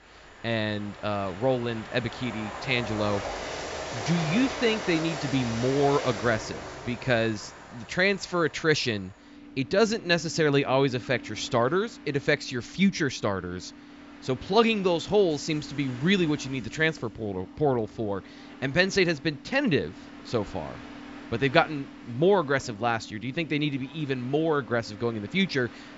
and uh, Roland Ebikiti Tangelo. Do you think they need to be more aggressive because the transfer attrition? It doesn't necessarily always affect your starters. It affects your future starters. So, plugging those holes seems to be really what you need the transfer portal, portal for. And Penn State has been tentative so far, but they've gotten more aggressive last year. Do you think they need to be even more aggressive going in the future